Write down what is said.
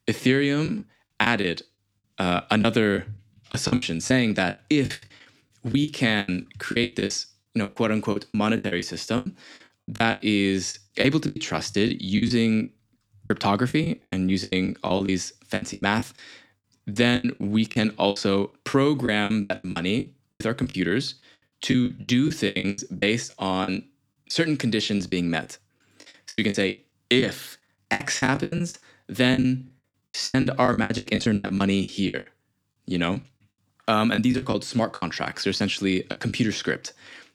Ethereum added uh, another assumption, saying that if we can create this, you know, quote unquote, monetary system. That is able to be trusted using cryptography and using all these fancy math, then we can also program that money with our computers to do things based on certain conditions being met. So you can say, if X happens, then send our magic internet money here, you know? Um, and these are called smart contracts, they're essentially a computer script.